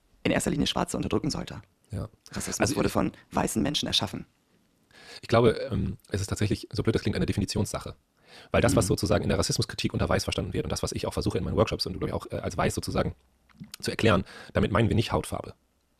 in erster Linie Schwarze unterdrücken sollte. Ja. Rassismus also wurde von weißen Menschen erschaffen. Ich glaube, es ist tatsächlich, so blöd es klingt, eine Definitionssache. Weil das, was sozusagen in der Rassismuskritik unter Weiß verstanden wird und das, was ich auch versuche in meinen Workshops und du, glaube ich, auch als Weiß sozusagen zu erklären, damit meinen wir nicht Hautfarbe.